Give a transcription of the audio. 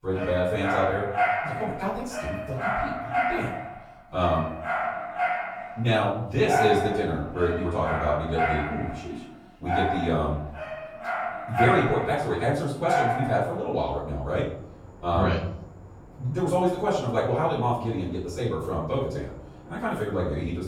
Breaking Bad fans out there. I was like, oh my God, that's skinny fucking Pete. I'll be damned. Um, now this is the dinner where you were talking about. We get the, oh, sheesh. We get the, um, very important backstory answers questions we've had for a little while right now, right? Um, right. There was always the question of, like, well, how did Moth Gideon get the saber from Bo Katan? And I kind of figured, like, maybe he just